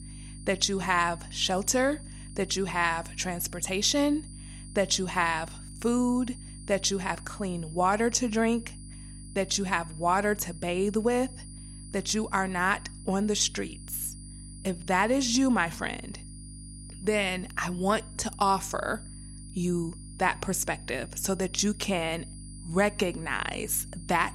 that you have shelter, that you have transportation, that you have food, that you have clean water to drink, that you have water to bathe with, that you are not on the streets. If that is you, my friend, then I want to offer you that perspective so that you can Recognize